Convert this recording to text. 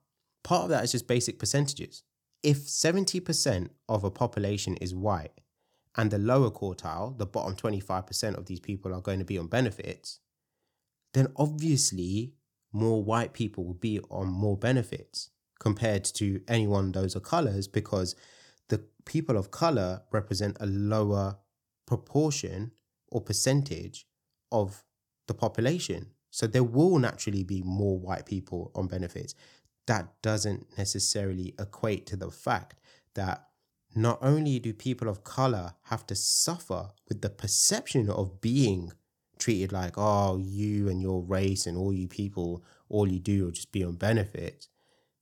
Part of that is just basic percentages. If 70% of a population is white and the lower quartile, the bottom 25% of these people, are going to be on benefits, then obviously more white people will be on more benefits. Compared to anyone, those are colors because the people of color represent a lower proportion or percentage of the population. So there will naturally be more white people on benefits. That doesn't necessarily equate to the fact that not only do people of color have to suffer with the perception of being treated like, oh, you and your race and all you people, all you do will just be on benefits.